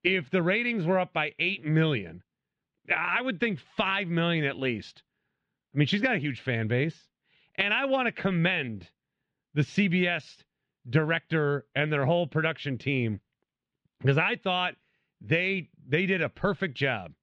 If the ratings were up by eight million, I would think five million at least. I mean, she's got a huge fan base, and I want to commend the CBS director and their whole production team because I thought they. They did a perfect job